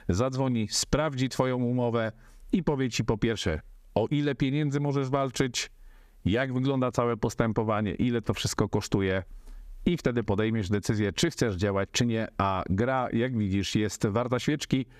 zadzwoni, sprawdzi Twoją umowę i powie ci po pierwsze, o ile pieniędzy możesz walczyć, jak wygląda całe postępowanie, ile to wszystko kosztuje, i wtedy podejmiesz decyzję, czy chcesz działać, czy nie. A gra, jak widzisz, jest warta świeczki.